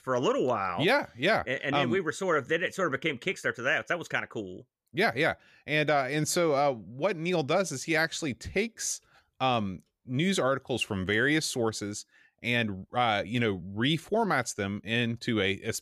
for a little while. Yeah, yeah. And, and then um, we were sort of then it sort of became Kickstarter to that. So that was kind of cool. Yeah, yeah. And uh, and so uh, what Neil does is he actually takes um, news articles from various sources and uh, you know, reformats them into a, a